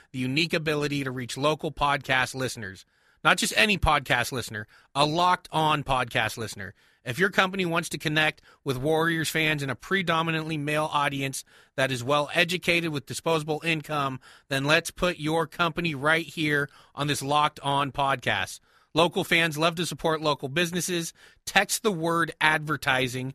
the unique ability to reach local podcast listeners. Not just any podcast listener, a locked on podcast listener. If your company wants to connect with Warriors fans in a predominantly male audience that is well educated with disposable income, then let's put your company right here on this Locked On podcast. Local fans love to support local businesses. Text the word advertising